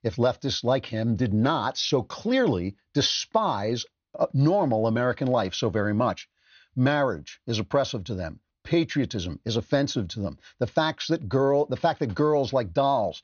If leftists like him did not so clearly despise normal American life so very much, marriage is oppressive to them. Patriotism is offensive to them. The fact that girl, the fact that girls like dolls